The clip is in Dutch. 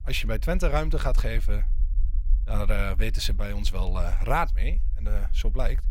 als je bij Twente ruimte gaat geven, daar uh, weten ze bij ons wel uh, raad mee. En uh, zo blijkt.